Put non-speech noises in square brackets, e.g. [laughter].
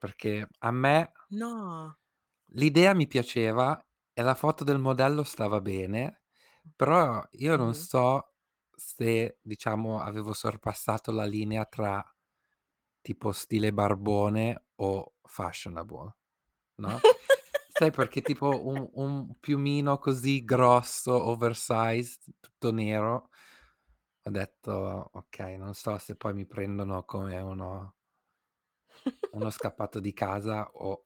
a me. No. L'idea mi piaceva e la foto del modello stava bene, però io mm. non mm. so. Se diciamo avevo sorpassato la linea tra tipo stile barbone o fashionable, no? [ride] Sai perché tipo un, un piumino così grosso, oversized, tutto nero, ho detto ok, non so. Se poi mi prendono come uno, uno scappato di casa o